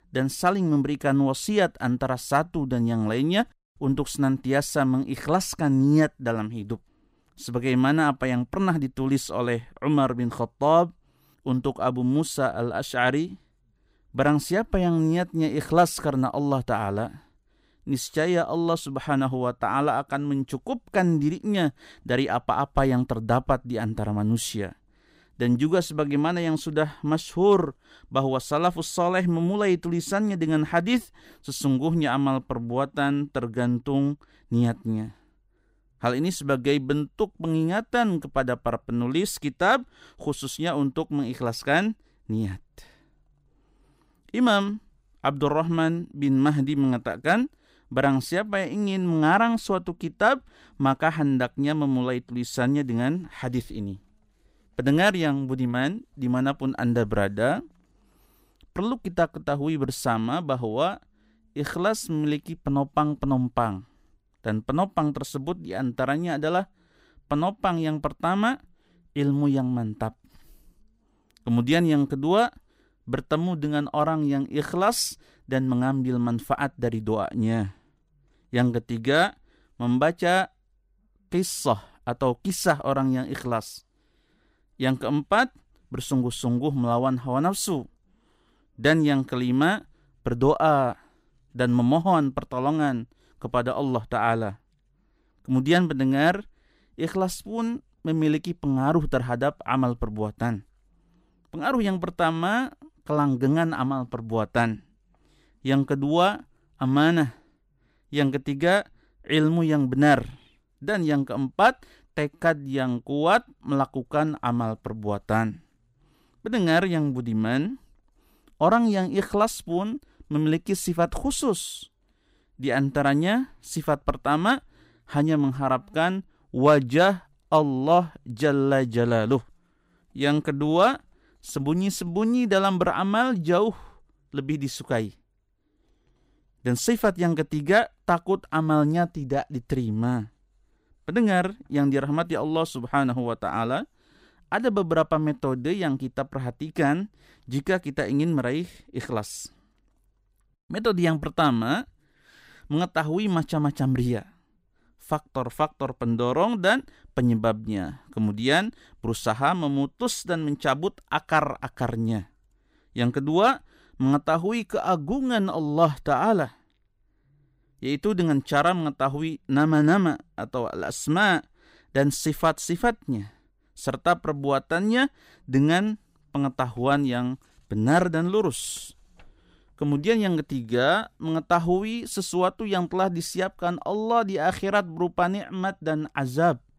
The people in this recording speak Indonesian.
dan saling memberikan wasiat antara satu dan yang lainnya untuk senantiasa mengikhlaskan niat dalam hidup. Sebagaimana apa yang pernah ditulis oleh Umar bin Khattab untuk Abu Musa al-Ash'ari. Barang siapa yang niatnya ikhlas karena Allah Ta'ala. Niscaya Allah Subhanahu Wa Ta'ala akan mencukupkan dirinya dari apa-apa yang terdapat di antara manusia dan juga sebagaimana yang sudah masyhur bahwa salafus saleh memulai tulisannya dengan hadis sesungguhnya amal perbuatan tergantung niatnya. Hal ini sebagai bentuk pengingatan kepada para penulis kitab khususnya untuk mengikhlaskan niat. Imam Abdurrahman bin Mahdi mengatakan Barang siapa yang ingin mengarang suatu kitab, maka hendaknya memulai tulisannya dengan hadis ini. Pendengar yang budiman, dimanapun Anda berada, perlu kita ketahui bersama bahwa ikhlas memiliki penopang-penopang. Dan penopang tersebut diantaranya adalah penopang yang pertama, ilmu yang mantap. Kemudian yang kedua, bertemu dengan orang yang ikhlas dan mengambil manfaat dari doanya. Yang ketiga, membaca kisah atau kisah orang yang ikhlas. Yang keempat, bersungguh-sungguh melawan hawa nafsu. Dan yang kelima, berdoa dan memohon pertolongan kepada Allah Ta'ala. Kemudian, mendengar ikhlas pun memiliki pengaruh terhadap amal perbuatan. Pengaruh yang pertama, kelanggengan amal perbuatan. Yang kedua, amanah. Yang ketiga, ilmu yang benar. Dan yang keempat, Tekad yang kuat melakukan amal perbuatan Pendengar yang budiman Orang yang ikhlas pun memiliki sifat khusus Di antaranya sifat pertama Hanya mengharapkan wajah Allah Jalla Jalaluh Yang kedua Sebunyi-sebunyi dalam beramal jauh lebih disukai Dan sifat yang ketiga Takut amalnya tidak diterima Pendengar yang dirahmati Allah Subhanahu wa Ta'ala, ada beberapa metode yang kita perhatikan jika kita ingin meraih ikhlas. Metode yang pertama: mengetahui macam-macam ria, faktor-faktor pendorong dan penyebabnya, kemudian berusaha memutus dan mencabut akar-akarnya. Yang kedua: mengetahui keagungan Allah Ta'ala yaitu dengan cara mengetahui nama-nama atau al asma dan sifat-sifatnya serta perbuatannya dengan pengetahuan yang benar dan lurus. Kemudian yang ketiga, mengetahui sesuatu yang telah disiapkan Allah di akhirat berupa nikmat dan azab.